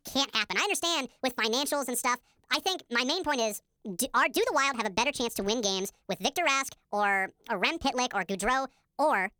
can't happen. I understand with financials and stuff. I think my main point is: do, Are do the Wild have a better chance to win games with Victor Rask or, or Rem Pitlick or Goudreau, or